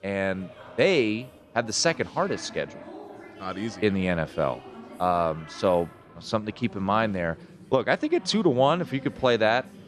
and they had the second hardest schedule It's not easy in yet. the NFL um so you know something to keep in mind there look I think at two to one if you could play that